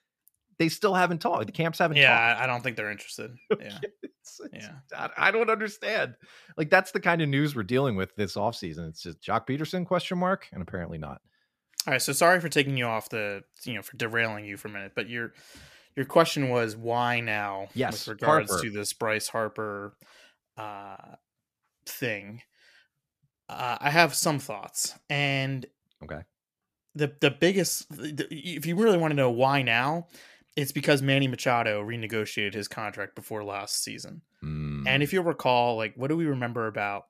they still haven't talked. The camps haven't yeah, talked. Yeah, I don't think they're interested. No yeah, it's, it's, yeah. I don't understand. Like that's the kind of news we're dealing with this off season. It's just Jock Peterson question mark, and apparently not. All right. So sorry for taking you off the you know for derailing you for a minute. But your your question was why now? Yes. With regards Harper. to this Bryce Harper uh thing. Uh I have some thoughts, and okay, the the biggest the, if you really want to know why now it's because Manny Machado renegotiated his contract before last season. Mm. And if you'll recall, like, what do we remember about